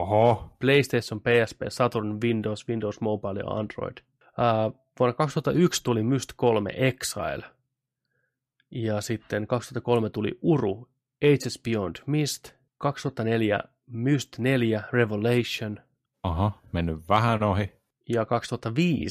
PlayStation, PSP, Saturn, Windows, Windows Mobile ja Android. Uh, Vuonna 2001 tuli Myst 3 Exile. Ja sitten 2003 tuli Uru, Ages Beyond Mist, 2004 Myst 4 Revelation. Aha, mennyt vähän ohi. Ja